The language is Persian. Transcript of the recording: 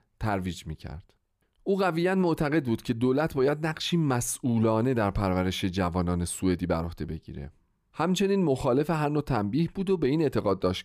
ترویج می کرد. او قویا معتقد بود که دولت باید نقشی مسئولانه در پرورش جوانان سوئدی بر عهده بگیره. همچنین مخالف هر نوع تنبیه بود و به این اعتقاد